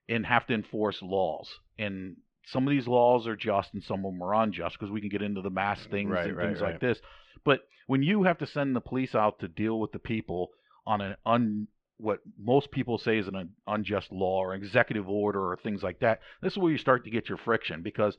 and have to enforce laws, and some of these laws are just, and some of them are unjust because we can get into the mass things right, and right, things right. like this. But when you have to send the police out to deal with the people on an un what most people say is an unjust law or executive order or things like that this is where you start to get your friction because